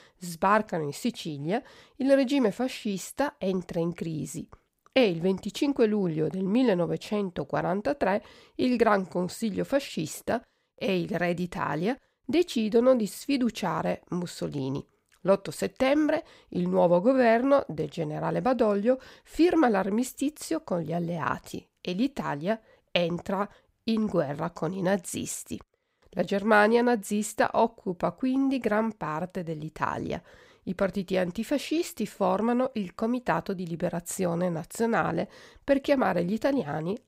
sbarcano in Sicilia, il regime fascista entra in crisi e il 25 luglio del 1943 il Gran Consiglio fascista. E il Re d'Italia decidono di sfiduciare Mussolini. L'8 settembre il nuovo governo del generale Badoglio firma l'armistizio con gli alleati e l'Italia entra in guerra con i nazisti. La Germania nazista occupa quindi gran parte dell'Italia. I partiti antifascisti formano il Comitato di Liberazione Nazionale per chiamare gli italiani